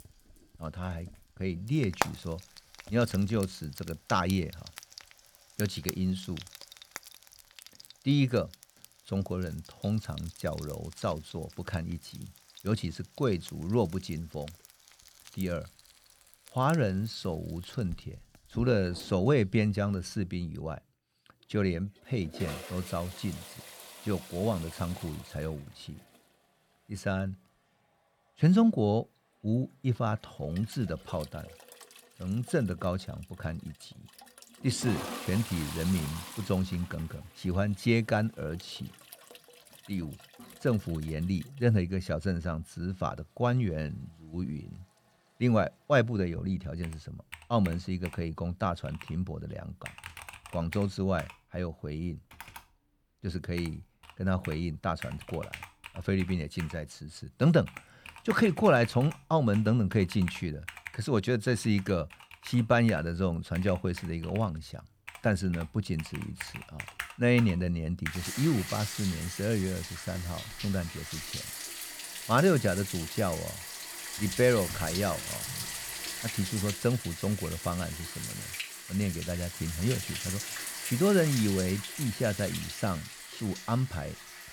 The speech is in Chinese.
后他还可以列举说，你要成就此这个大业哈，有几个因素。第一个。中国人通常矫揉造作，不堪一击，尤其是贵族弱不禁风。第二，华人手无寸铁，除了守卫边疆的士兵以外，就连配件都遭禁止，只有国王的仓库里才有武器。第三，全中国无一发同制的炮弹，城镇的高墙不堪一击。第四，全体人民不忠心耿耿，喜欢揭竿而起。第五，政府严厉，任何一个小镇上执法的官员如云。另外，外部的有利条件是什么？澳门是一个可以供大船停泊的两港，广州之外还有回应，就是可以跟他回应大船过来啊。菲律宾也近在咫尺等等，就可以过来从澳门等等可以进去的。可是我觉得这是一个。西班牙的这种传教会士的一个妄想，但是呢，不仅止于此啊。那一年的年底，就是一五八四年十二月二十三号，圣诞节之前，马六甲的主教哦李 i 凯 e 哦，他提出说，征服中国的方案是什么呢？我念给大家听，很有趣。他说，许多人以为陛下在以上述安排